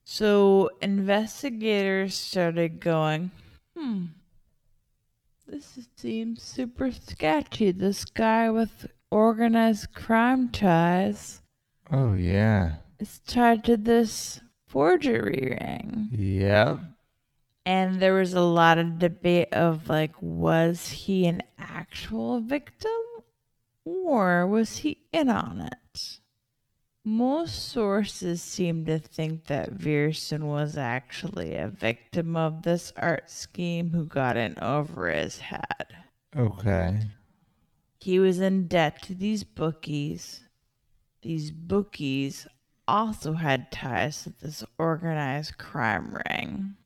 so investigators started going hmm this seems super sketchy this guy with organized crime ties oh yeah it's tied to this forgery ring yep and there was a lot of debate of like was he an actual victim or was he in on it most sources seem to think that vierson was actually a victim of this art scheme who got in over his head okay he was in debt to these bookies these bookies also had ties to this organized crime ring